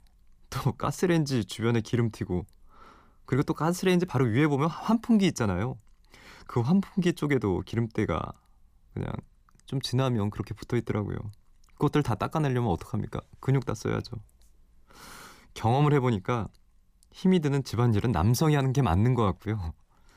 또 가스레인지 주변에 기름 튀고 그리고 또 가스레인지 바로 위에 보면 환풍기 있잖아요. 그 환풍기 쪽에도 기름때가 그냥 좀 지나면 그렇게 붙어있더라고요. 꽃들 다 닦아내려면 어떡합니까? 근육 다 써야죠. 경험을 해보니까 힘이 드는 집안일은 남성이 하는 게 맞는 것 같고요.